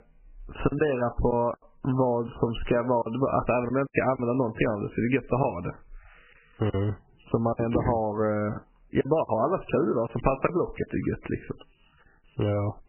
Fundera på vad som ska vara, alltså även om jag inte ska använda någonting av det så det är det gött att ha det. Mm. Så man ändå okay. har, jag bara har alla skruvar som passar i blocket i gött liksom. Ja,